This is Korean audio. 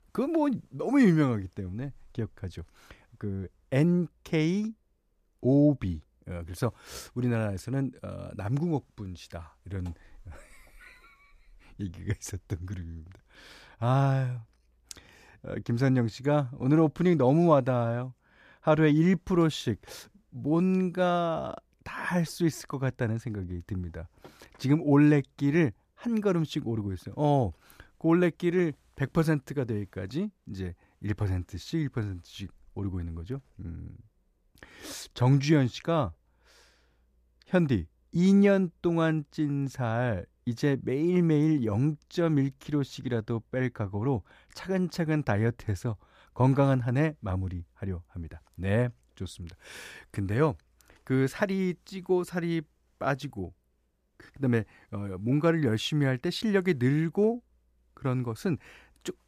그건 뭐 너무 유명하기 때문에 기억하죠 그 (NKOB) 어, 그래서 우리나라에서는 어, 남궁옥분시다 이런 얘기가 있었던 그룹입니다 아 어, 김선영 씨가 오늘 오프닝 너무 와닿아요 하루에 (1프로씩) 뭔가 다할수 있을 것 같다는 생각이 듭니다 지금 올레길을 한 걸음씩 오르고 있어요 어그 올레길을 100%가 되기까지 이제 1%씩 1%씩 오르고 있는 거죠. 음, 정주현 씨가 현디 2년 동안 찐살 이제 매일매일 0.1kg씩이라도 뺄 각오로 차근차근 다이어트해서 건강한 한해 마무리하려 합니다. 네, 좋습니다. 근데요, 그 살이 찌고 살이 빠지고 그다음에 어, 뭔가를 열심히 할때 실력이 늘고 그런 것은